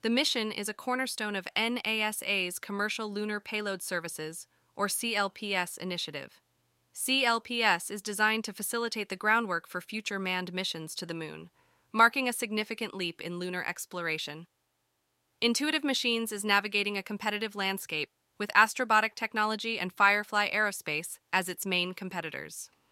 The mission is a cornerstone of NASA's Commercial Lunar Payload Services, or CLPS, initiative. CLPS is designed to facilitate the groundwork for future manned missions to the Moon, marking a significant leap in lunar exploration. Intuitive Machines is navigating a competitive landscape with Astrobotic Technology and Firefly Aerospace as its main competitors.